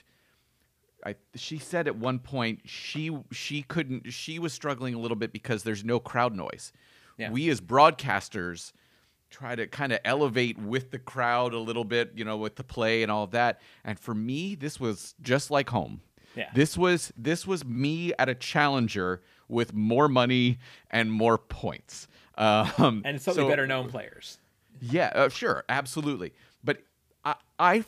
I, she said at one point she she couldn't she was struggling a little bit because there's no crowd noise. Yeah. We as broadcasters. Try to kind of elevate with the crowd a little bit, you know, with the play and all of that. And for me, this was just like home. Yeah. This, was, this was me at a challenger with more money and more points. Um, and the so, better known players. Yeah, uh, sure, absolutely. But I, I